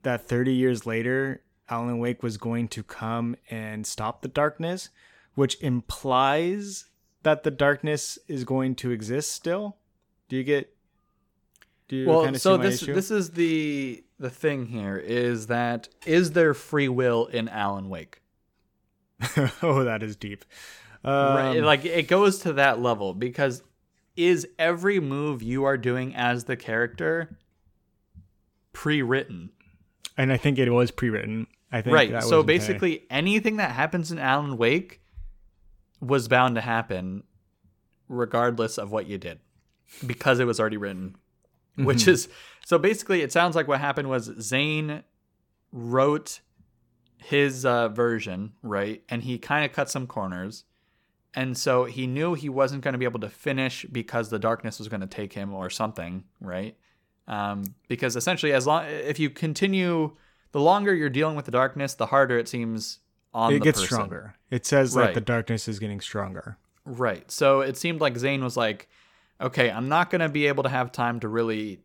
that 30 years later, Alan Wake was going to come and stop the darkness, which implies. That the darkness is going to exist still, do you get? Do you well? Kind of so see my this issue? this is the the thing here is that is there free will in Alan Wake? oh, that is deep. Um, right, like it goes to that level because is every move you are doing as the character pre-written? And I think it was pre-written. I think right. That so was basically, okay. anything that happens in Alan Wake was bound to happen regardless of what you did because it was already written which is so basically it sounds like what happened was zane wrote his uh, version right and he kind of cut some corners and so he knew he wasn't going to be able to finish because the darkness was going to take him or something right um, because essentially as long if you continue the longer you're dealing with the darkness the harder it seems on it the gets stronger. it says like right. the darkness is getting stronger. right. so it seemed like zane was like, okay, i'm not going to be able to have time to really